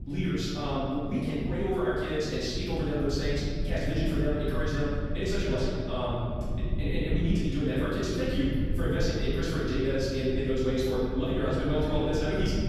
leaders um, we can pray over our kids and speak over them those things cast vision for them encourage them and it's such a blessing um and, and and we need to be doing that for our kids so thank you for investing in Christopher and Jabez in in those ways for loving your husband well through all of this i know he's